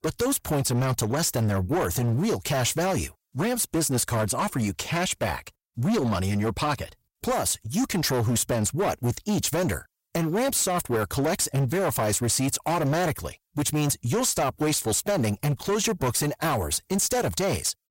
but those points amount to less than their worth in real cash value ramp's business cards offer you cash back real money in your pocket plus you control who spends what with each vendor and RAMP software collects and verifies receipts automatically, which means you'll stop wasteful spending and close your books in hours instead of days.